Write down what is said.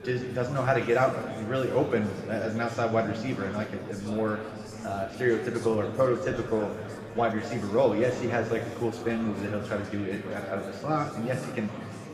doesn't know how to get out really open as an outside wide receiver and like a, a more uh, stereotypical or prototypical wide receiver role. Yes, he has like a cool spin move that he'll try to do out of the slot. And yes, he can